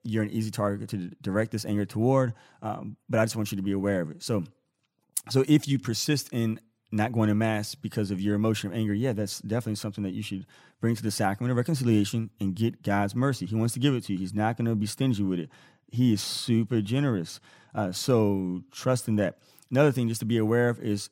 you're an easy target to d- direct this anger toward, um, but I just want you to be aware of it. So, so, if you persist in not going to Mass because of your emotion of anger, yeah, that's definitely something that you should bring to the sacrament of reconciliation and get God's mercy. He wants to give it to you, He's not going to be stingy with it. He is super generous. Uh, so, trust in that. Another thing just to be aware of is